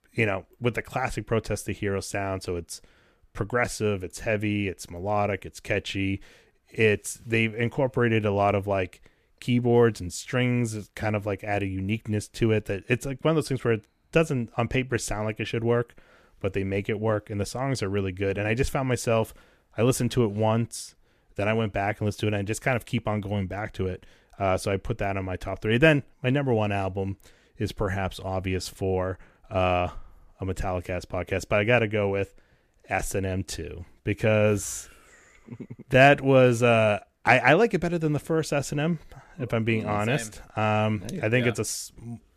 you know, with the classic protest the hero sound, so it's progressive, it's heavy, it's melodic, it's catchy. It's they've incorporated a lot of like keyboards and strings to kind of like add a uniqueness to it. That it's like one of those things where it, doesn't on paper sound like it should work but they make it work and the songs are really good and i just found myself i listened to it once then i went back and listened to it and just kind of keep on going back to it uh, so i put that on my top three then my number one album is perhaps obvious for uh, a metallic ass podcast but i gotta go with s&m2 because that was uh, I, I like it better than the first s&m if i'm being Same. honest um, yeah. i think yeah. it's a